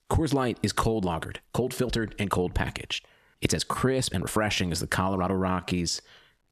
Coors Light is cold lagered, cold filtered, and cold packaged. It's as crisp and refreshing as the Colorado Rockies.